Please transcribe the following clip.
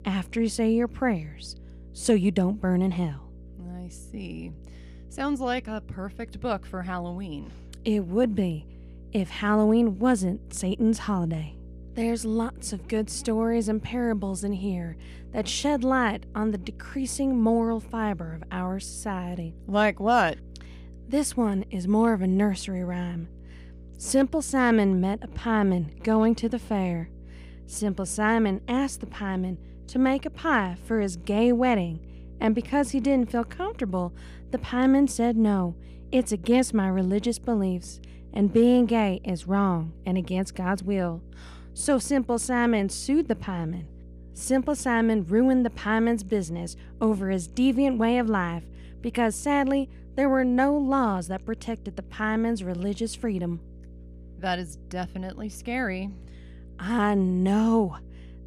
After You Say Your Prayers So You Don't Burn in Hell. I see. Sounds like a perfect book for Halloween. It would be if Halloween wasn't Satan's holiday. There's lots of good stories and parables in here that shed light on the decreasing moral fiber of our society. Like what? This one is more of a nursery rhyme Simple Simon met a pieman going to the fair. Simple Simon asked the pieman to make a pie for his gay wedding. And because he didn't feel comfortable, the pieman said, No, it's against my religious beliefs. And being gay is wrong and against God's will. So Simple Simon sued the pieman. Simple Simon ruined the pieman's business over his deviant way of life because, sadly, there were no laws that protected the pieman's religious freedom. That is definitely scary. I know.